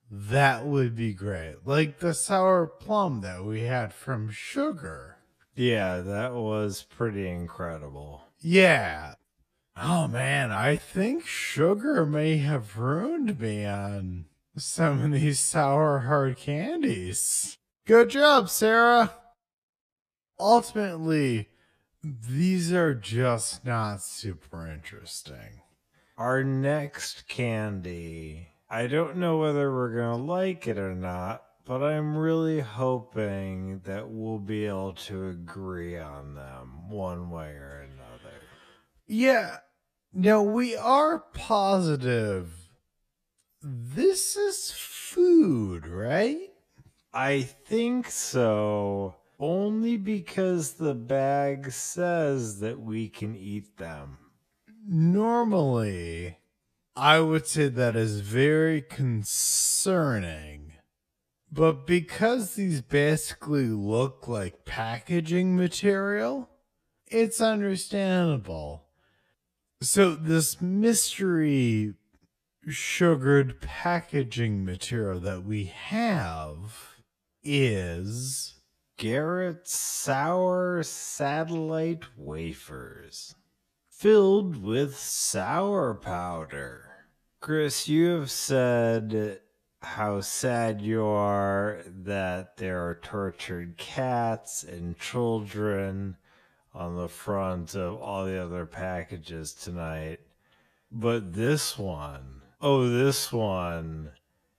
that would be great. Like the sour plum that we had from sugar. Yeah, that was pretty incredible. Yeah. Oh man, I think sugar may have ruined me on some of these sour, hard candies. Good job, Sarah. Ultimately, these are just not super interesting. Our next candy, I don't know whether we're going to like it or not, but I'm really hoping that we'll be able to agree on them one way or another. Yeah, now we are positive. This is food, right? I think so, only because the bag says that we can eat them. Normally, I would say that is very concerning, but because these basically look like packaging material, it's understandable. So, this mystery sugared packaging material that we have is Garrett's Sour Satellite Wafers, filled with sour powder. Chris, you have said. How sad you are that there are tortured cats and children on the front of all the other packages tonight. But this one, oh, this one